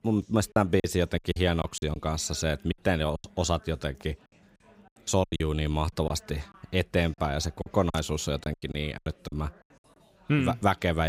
mielestä tämän jotenkin hienoksi on kanssa se, että miten osat jotenkin soljuu niin mahtavasti eteenpäin, ja se kokonaisuus on jotenkin niin älyttömän mm. vä- väkevä